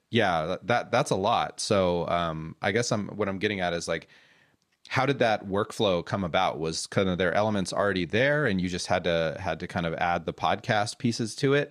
yeah, that that's a lot. So um, I guess I'm what I'm getting at is like, how did that workflow come about was kind of their elements already there, and you just had to had to kind of add the podcast pieces to it,